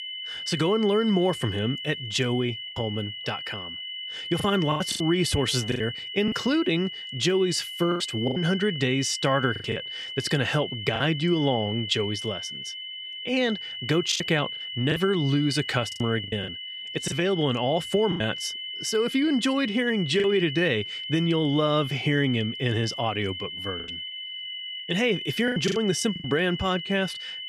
So, go and learn more from him at joeycoleman.com. You'll find lots of resources there, including Joey's first 100 Days Starter Kit that's going to help guide you along Joey's lessons. And go check out Never Lose a Customer Again. It's available in all formats, so if you enjoyed hearing Joey today, then you'll love hearing him in his audiobook version. And hey, if you're enjoying the Simple Brand podcast,